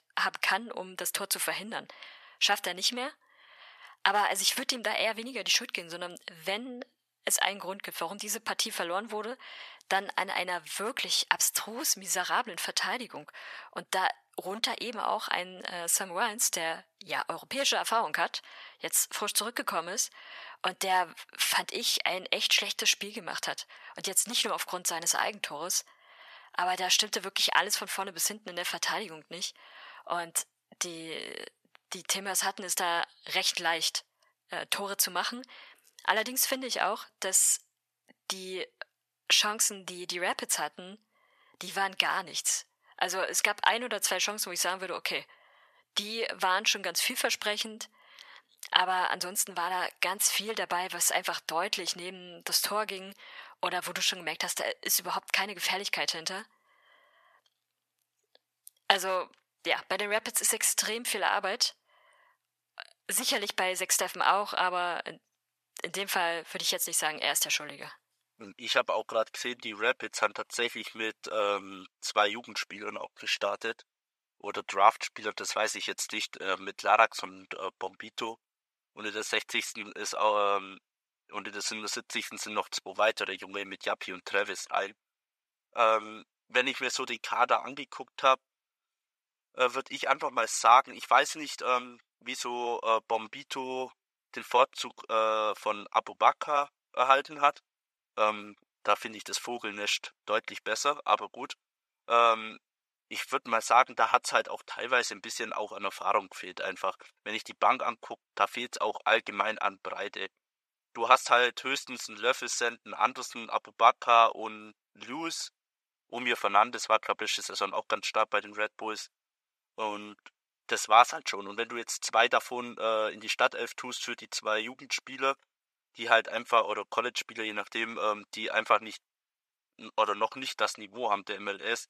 haben kann, um das Tor zu verhindern. Schafft er nicht mehr? Aber also ich würde ihm da eher weniger die Schuld geben, sondern wenn es einen Grund gibt, warum diese Partie verloren wurde, dann an einer wirklich abstrus, miserablen Verteidigung. Und darunter eben auch ein Rines, äh, der ja europäische Erfahrung hat, jetzt frisch zurückgekommen ist und der fand ich ein echt schlechtes Spiel gemacht hat. Und jetzt nicht nur aufgrund seines Eigentores, aber da stimmte wirklich alles von vorne bis hinten in der Verteidigung nicht. Und die die Timers hatten, ist da recht leicht, äh, Tore zu machen. Allerdings finde ich auch, dass die Chancen, die die Rapids hatten, die waren gar nichts. Also es gab ein oder zwei Chancen, wo ich sagen würde, okay, die waren schon ganz vielversprechend, aber ansonsten war da ganz viel dabei, was einfach deutlich neben das Tor ging oder wo du schon gemerkt hast, da ist überhaupt keine Gefährlichkeit hinter. Also... Ja, bei den Rapids ist extrem viel Arbeit. Sicherlich bei Zach Steffen auch, aber in, in dem Fall würde ich jetzt nicht sagen, er ist der Schuldige. Ich habe auch gerade gesehen, die Rapids haben tatsächlich mit ähm, zwei Jugendspielern auch gestartet oder Draftspielern, das weiß ich jetzt nicht, äh, mit Larax und äh, Pompito. Und in, der 60. Ist auch, ähm, und in der 70. sind noch zwei weitere Junge mit Yapi und Travis. Ähm, wenn ich mir so die Kader angeguckt habe, würde ich einfach mal sagen, ich weiß nicht, ähm, wieso äh, Bombito den Vorzug äh, von Abubakar erhalten hat. Ähm, da finde ich das Vogelnest deutlich besser, aber gut. Ähm, ich würde mal sagen, da hat es halt auch teilweise ein bisschen auch an Erfahrung gefehlt, einfach. Wenn ich die Bank angucke, da fehlt es auch allgemein an Breite. Du hast halt höchstens einen Löffel senden, ein Abubakar und Lewis. Omiya Fernandes war, glaube ich, ist also auch ganz stark bei den Red Bulls. Und das war's halt schon. Und wenn du jetzt zwei davon äh, in die Stadtelf tust für die zwei Jugendspieler, die halt einfach, oder College-Spieler, je nachdem, ähm, die einfach nicht oder noch nicht das Niveau haben, der MLS,